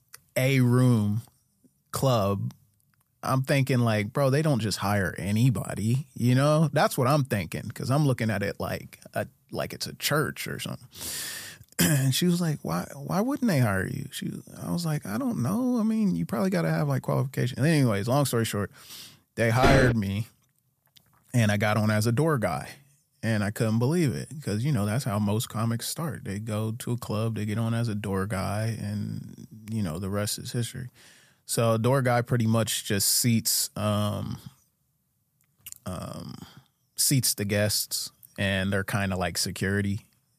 a room club? I'm thinking, like, bro, they don't just hire anybody. You know, that's what I'm thinking because I'm looking at it like a like it's a church or something." And she was like, Why why wouldn't they hire you? She I was like, I don't know. I mean, you probably gotta have like qualifications. And anyways, long story short, they hired me and I got on as a door guy. And I couldn't believe it. Because, you know, that's how most comics start. They go to a club, they get on as a door guy, and you know, the rest is history. So door guy pretty much just seats um um seats the guests and they're kind of like security